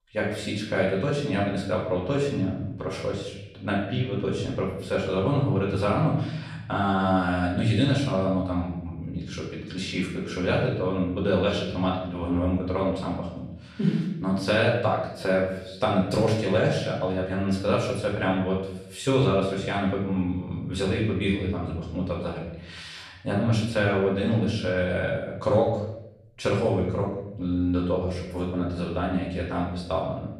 Як всі чекають оточення, я би не сказав про оточення, про щось на пів оточення про все, що загоно говорити зарано. Ну, єдине, що ну там, якщо під кліщівку, якщо взяти, то буде легше тримати під вогневим контролем сам Бахмут, угу. ну це так, це стане трошки легше, але я б я не сказав, що це прям от все. Зараз росіяни взяли і побігли там з Бахмута. Взагалі, я думаю, що це один лише крок. Черговий крок до того, щоб виконати завдання, яке там поставлено.